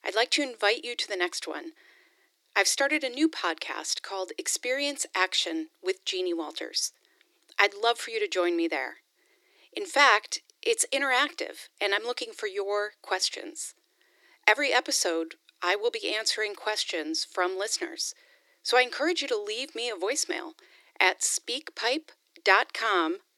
I'd like to invite you to the next one. I've started a new podcast called Experience Action with Jeannie Walters i'd love for you to join me there in fact it's interactive and i'm looking for your questions every episode i will be answering questions from listeners so i encourage you to leave me a voicemail at speakpipe.com